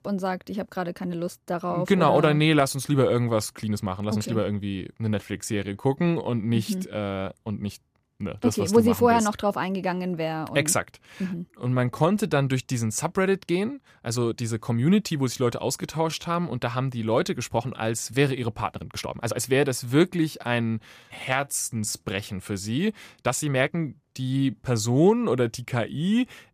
und sagt, ich habe gerade keine Lust darauf. Genau oder? oder nee, lass uns lieber irgendwas Cleanes machen. Lass okay. uns lieber irgendwie eine Netflix Serie gucken und nicht mhm. äh, und nicht. Ne, das, okay, was wo sie vorher ist. noch drauf eingegangen wäre. Exakt. Mhm. Und man konnte dann durch diesen Subreddit gehen, also diese Community, wo sich Leute ausgetauscht haben und da haben die Leute gesprochen, als wäre ihre Partnerin gestorben. Also als wäre das wirklich ein Herzensbrechen für sie, dass sie merken, die Person oder die KI, äh,